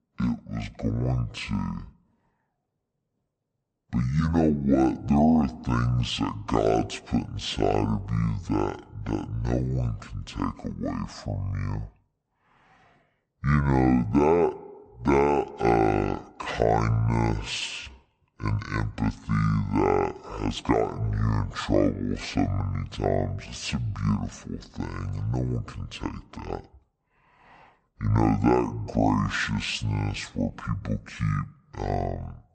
it was going to but you know what there are things that God's put inside of you that that no one can take away from you you know that that uh kindness and empathy that has gotten you in trouble so many times it's a beautiful thing and no one can take that. You know that graciousness where people keep um